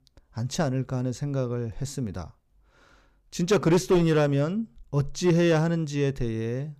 않지 않을까 하는 생각을 했습니다. 진짜 그리스도인이라면 어찌 해야 하는지에 대해